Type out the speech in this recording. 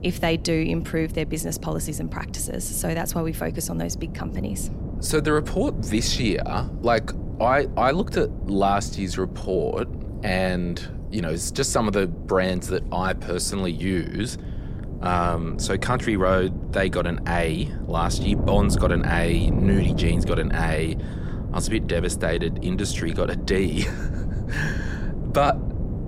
if they do improve their business policies and practices. So that's why we focus on those big companies. So, the report this year, like I, I looked at last year's report, and, you know, it's just some of the brands that I personally use. Um, so, Country Road, they got an A last year. Bonds got an A. Nudie Jeans got an A. I was a bit devastated. Industry got a D. but